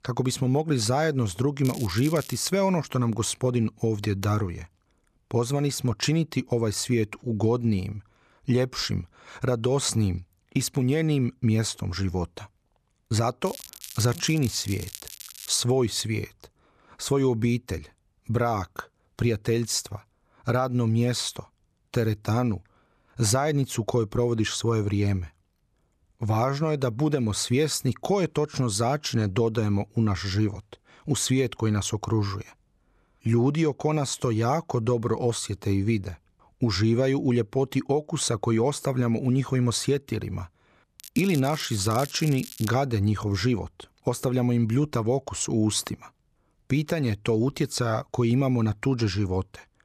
kako bismo mogli zajedno s drugima uživati sve ono što nam gospodin ovdje daruje. Pozvani smo činiti ovaj svijet ugodnijim, ljepšim, radosnim, ispunjenim mjestom života. Zato začini svijet, svoj svijet, svoju obitelj, brak, prijateljstva, radno mjesto, teretanu, zajednicu u kojoj provodiš svoje vrijeme. Važno je da budemo svjesni koje točno začine dodajemo u naš život, u svijet koji nas okružuje. Ljudi oko nas to jako dobro osjete i vide. Uživaju u ljepoti okusa koji ostavljamo u njihovim osjetilima Ili naši začini gade njihov život. Ostavljamo im bljutav okus u ustima. Pitanje je to utjecaja koji imamo na tuđe živote.